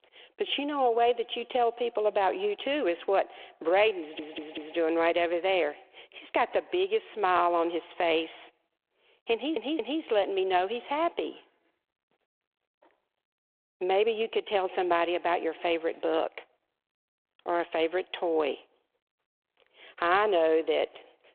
But you know, a way that you tell people about you too is what Braden's doing right over there. He's got the biggest smile on his face. And he's letting me know he's happy. Maybe you could tell somebody about your favorite book or a favorite toy. I know that